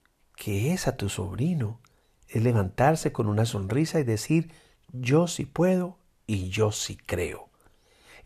que es a tu sobrino, es levantarse con una sonrisa y decir yo sí puedo y yo sí creo